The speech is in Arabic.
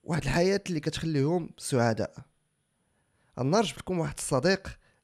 واحد الحياه اللي كتخليهم سعداء النهار جبت لكم واحد الصديق